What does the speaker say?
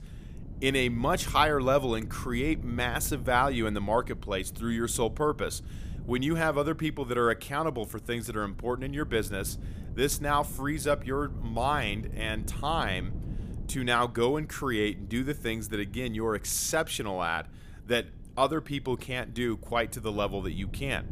in a much higher level and create massive value in the marketplace through your sole purpose. When you have other people that are accountable for things that are important in your business, this now frees up your mind and time to now go and create and do the things that again you're exceptional at that other people can't do quite to the level that you can't.